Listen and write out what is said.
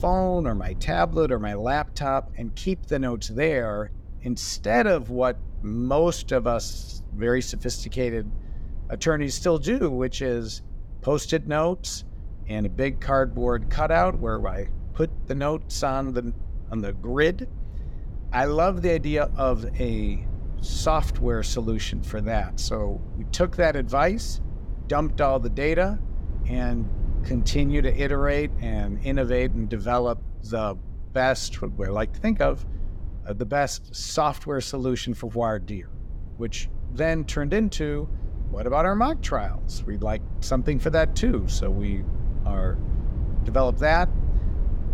or my tablet or my laptop and keep the notes there, instead of what most of us very sophisticated attorneys still do, which is post-it notes and a big cardboard cutout where I put the notes on the, on the grid, I love the idea of a software solution for that. So we took that advice, dumped all the data, and continue to iterate and innovate and develop the best, what we like to think of, uh, the best software solution for wired Deer, which then turned into what about our mock trials? We'd like something for that too. So we are developed that.